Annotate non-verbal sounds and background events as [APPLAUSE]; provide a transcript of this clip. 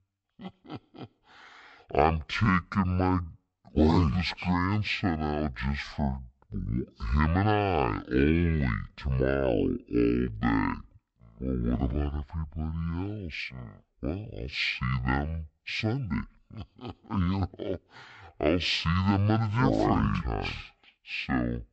[LAUGHS] i'm taking my right. oldest grandson out just for w- him and i only tomorrow all day mm-hmm. well what about everybody else mm. well i'll see them sunday [LAUGHS] you know i'll see them at a different right. time so